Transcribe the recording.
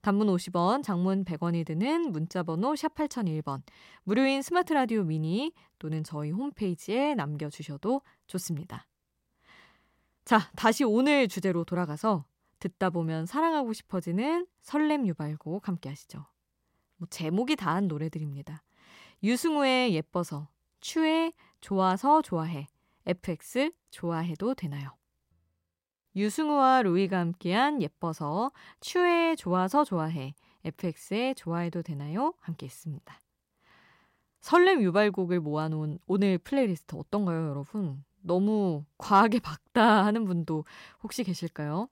단문 50원, 장문 100원이 드는 문자번호 샵 8001번, 무료인 스마트라디오 미니 또는 저희 홈페이지에 남겨주셔도 좋습니다. 자, 다시 오늘 주제로 돌아가서 듣다 보면 사랑하고 싶어지는 설렘 유발곡 함께 하시죠. 뭐 제목이 다한 노래들입니다. 유승우의 예뻐서, 추해 좋아서 좋아해, fx 좋아해도 되나요? 유승우와 루이가 함께한 예뻐서 추해 좋아서 좋아해 FX에 좋아해도 되나요? 함께 있습니다. 설렘 유발곡을 모아놓은 오늘 플레이리스트 어떤가요, 여러분? 너무 과하게 박다 하는 분도 혹시 계실까요?